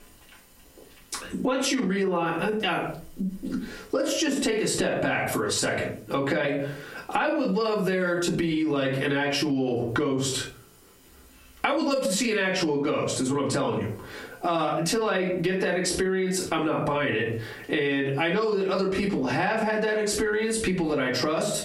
once you realize, uh, uh, let's just take a step back for a second, okay? I would love there to be like an actual ghost. I would love to see an actual ghost. Is what I'm telling you. Uh, until I get that experience, I'm not buying it. And I know that other people have had that experience, people that I trust,